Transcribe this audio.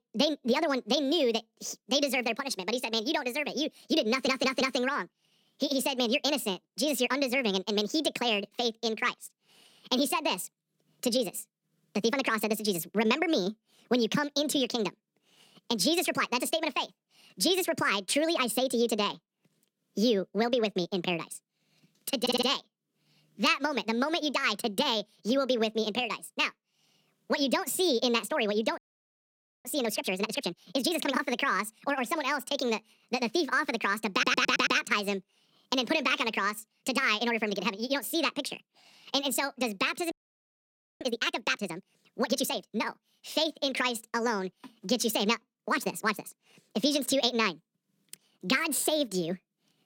they the other one they knew that he, they deserve their punishment. But he said, man, you don't deserve it. You, you did nothing wrong. He, he said, man, you're innocent. Jesus, you're undeserving. And, and man, he declared faith in Christ. And he said this to Jesus, the thief on the cross said this to Jesus. Remember me when you come into your kingdom. And Jesus replied, that's a statement of faith. Jesus replied, truly, I say to you today. You will be with me in paradise. Today, that moment, the moment you die, today, you will be with me in paradise. Now, what you don't see in that story, what you don't see in those scriptures in that description, is Jesus coming off of the cross, or, or someone else taking the, the, the thief off of the cross to baptize him and then put him back on the cross to die in order for him to get to heaven. You, you don't see that picture. And, and so, does baptism is the act of baptism what gets you saved? No. Faith in Christ alone gets you saved. Now, watch this. Watch this. Ephesians 2 8 and 9. God saved you